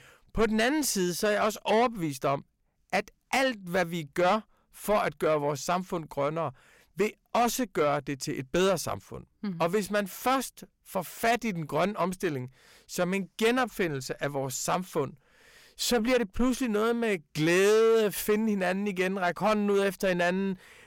På den anden side, så er jeg også overbevist om, at alt, hvad vi gør for at gøre vores samfund grønnere, vil også gøre det til et bedre samfund. Mm. Og hvis man først får fat i den grønne omstilling som en genopfindelse af vores samfund, så bliver det pludselig noget med glæde, at finde hinanden igen, række hånden ud efter hinanden,